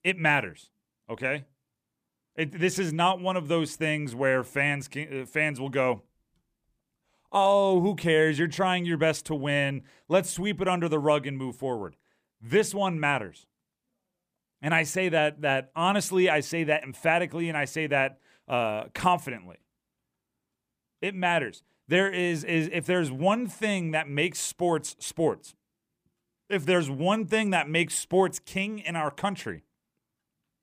It matters, okay? It, this is not one of those things where fans, can, fans will go oh who cares you're trying your best to win let's sweep it under the rug and move forward this one matters and i say that that honestly i say that emphatically and i say that uh, confidently it matters there is is if there's one thing that makes sports sports if there's one thing that makes sports king in our country